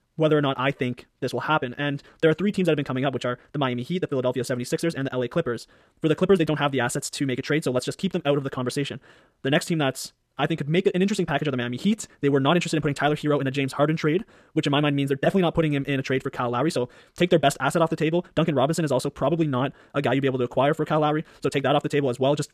Whether or not I think this will happen. And there are three teams that have been coming up, which are the Miami Heat, the Philadelphia 76ers, and the LA Clippers. For the Clippers, they don't have the assets to make a trade, so let's just keep them out of the conversation. The next team that's I think could make an interesting package are the Miami Heat. They were not interested in putting Tyler Hero in a James Harden trade, which in my mind means they're definitely not putting him in a trade for Cal Lowry. So, Take their best asset off the table. Duncan Robinson is also probably not a guy you'd be able to acquire for Kyle Lowry, so take that off the table as well. Just